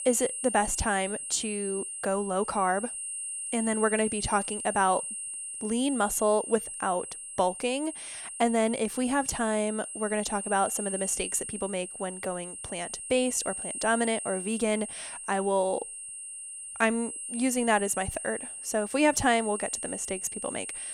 is it the best time to go low carb? And then we're going to be talking about lean muscle without bulking. And then if we have time, we're going to talk about some of the mistakes that people make when going plant based or plant dominant or vegan. I will. I'm using that as my third. So if we have time, we'll get to the mistakes people make.